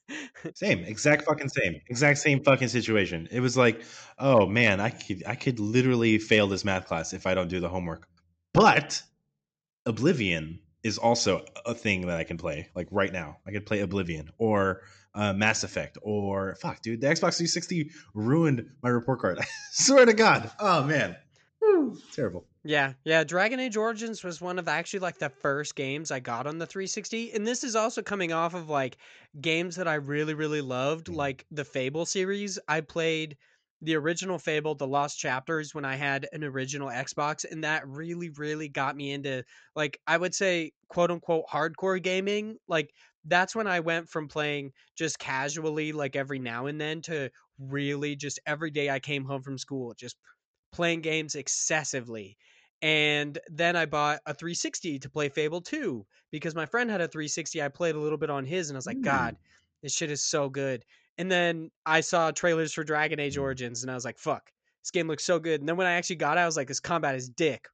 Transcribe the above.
same exact fucking same exact same fucking situation it was like oh man i could i could literally fail this math class if i don't do the homework but oblivion is also a thing that i can play like right now i could play oblivion or uh mass effect or fuck dude the xbox 360 ruined my report card swear to god oh man terrible yeah, yeah. Dragon Age Origins was one of actually like the first games I got on the 360. And this is also coming off of like games that I really, really loved, like the Fable series. I played the original Fable, The Lost Chapters, when I had an original Xbox. And that really, really got me into like, I would say, quote unquote, hardcore gaming. Like, that's when I went from playing just casually, like every now and then, to really just every day I came home from school, just playing games excessively. And then I bought a 360 to play Fable 2 because my friend had a 360. I played a little bit on his, and I was like, mm. "God, this shit is so good." And then I saw trailers for Dragon Age Origins, and I was like, "Fuck, this game looks so good." And then when I actually got it, I was like, "This combat is dick,"